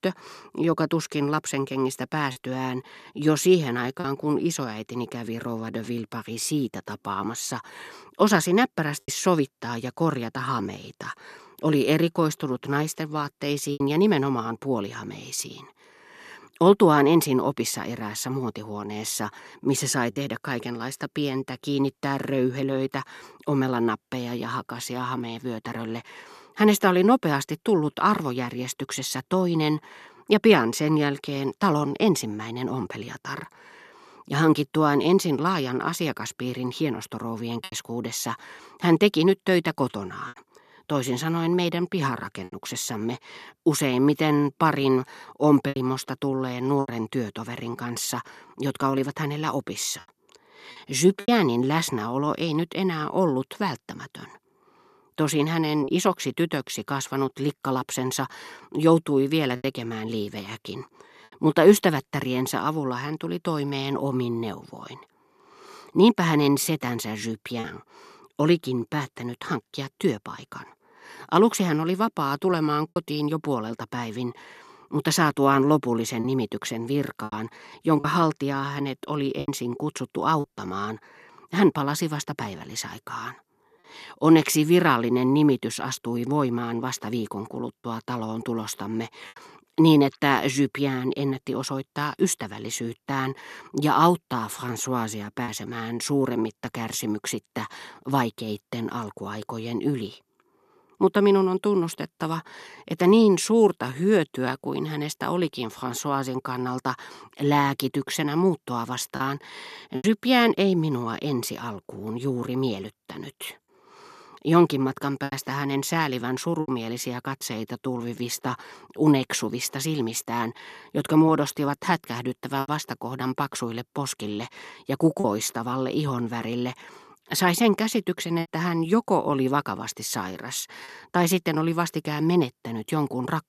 joka tuskin lapsenkengistä päästyään jo siihen aikaan, kun isoäitini kävi Rova de Vilpari siitä tapaamassa, osasi näppärästi sovittaa ja korjata hameita, oli erikoistunut naisten vaatteisiin ja nimenomaan puolihameisiin. Oltuaan ensin opissa eräässä muotihuoneessa, missä sai tehdä kaikenlaista pientä, kiinnittää röyhelöitä, omella nappeja ja hakasia hameen vyötärölle. Hänestä oli nopeasti tullut arvojärjestyksessä toinen ja pian sen jälkeen talon ensimmäinen ompelijatar. Ja hankittuaan ensin laajan asiakaspiirin hienostorouvien keskuudessa, hän teki nyt töitä kotonaan toisin sanoen meidän piharakennuksessamme, useimmiten parin ompelimosta tulleen nuoren työtoverin kanssa, jotka olivat hänellä opissa. Jupianin läsnäolo ei nyt enää ollut välttämätön. Tosin hänen isoksi tytöksi kasvanut likkalapsensa joutui vielä tekemään liivejäkin, mutta ystävättäriensä avulla hän tuli toimeen omin neuvoin. Niinpä hänen setänsä Jupian olikin päättänyt hankkia työpaikan. Aluksi hän oli vapaa tulemaan kotiin jo puolelta päivin, mutta saatuaan lopullisen nimityksen virkaan, jonka haltijaa hänet oli ensin kutsuttu auttamaan, hän palasi vasta päivällisaikaan. Onneksi virallinen nimitys astui voimaan vasta viikon kuluttua taloon tulostamme, niin että Jupien ennätti osoittaa ystävällisyyttään ja auttaa Françoisia pääsemään suuremmitta kärsimyksittä vaikeitten alkuaikojen yli mutta minun on tunnustettava, että niin suurta hyötyä kuin hänestä olikin Françoisin kannalta lääkityksenä muuttoa vastaan, Sypiään ei minua ensi alkuun juuri miellyttänyt. Jonkin matkan päästä hänen säälivän surumielisiä katseita tulvivista, uneksuvista silmistään, jotka muodostivat hätkähdyttävän vastakohdan paksuille poskille ja kukoistavalle ihonvärille, Sai sen käsityksen, että hän joko oli vakavasti sairas tai sitten oli vastikään menettänyt jonkun